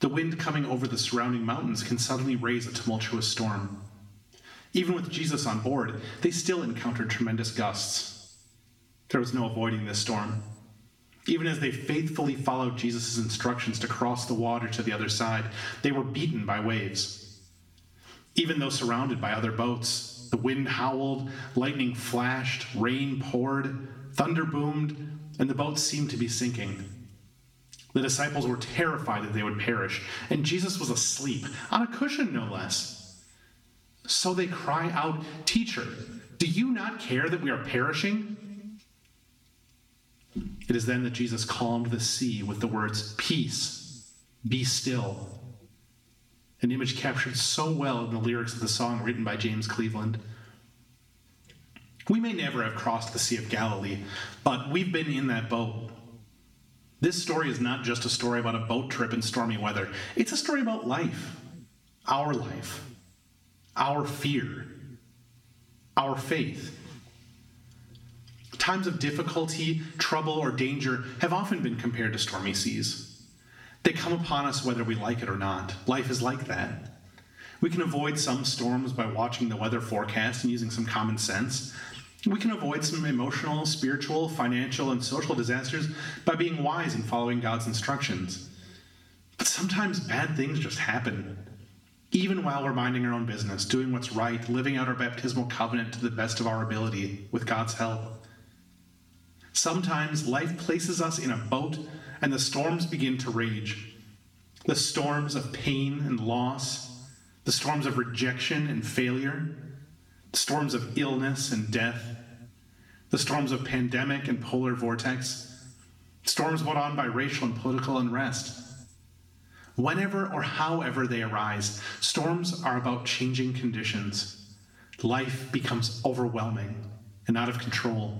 wind coming over the surrounding mountains can suddenly raise a tumultuous storm even with jesus on board, they still encountered tremendous gusts. there was no avoiding this storm. even as they faithfully followed jesus' instructions to cross the water to the other side, they were beaten by waves. even though surrounded by other boats, the wind howled, lightning flashed, rain poured, thunder boomed, and the boats seemed to be sinking. the disciples were terrified that they would perish, and jesus was asleep, on a cushion no less. So they cry out, Teacher, do you not care that we are perishing? It is then that Jesus calmed the sea with the words, Peace, be still. An image captured so well in the lyrics of the song written by James Cleveland. We may never have crossed the Sea of Galilee, but we've been in that boat. This story is not just a story about a boat trip in stormy weather, it's a story about life, our life. Our fear, our faith. Times of difficulty, trouble, or danger have often been compared to stormy seas. They come upon us whether we like it or not. Life is like that. We can avoid some storms by watching the weather forecast and using some common sense. We can avoid some emotional, spiritual, financial, and social disasters by being wise and following God's instructions. But sometimes bad things just happen. Even while we're minding our own business, doing what's right, living out our baptismal covenant to the best of our ability with God's help. Sometimes life places us in a boat and the storms begin to rage the storms of pain and loss, the storms of rejection and failure, the storms of illness and death, the storms of pandemic and polar vortex, storms brought on by racial and political unrest. Whenever or however they arise, storms are about changing conditions. Life becomes overwhelming and out of control.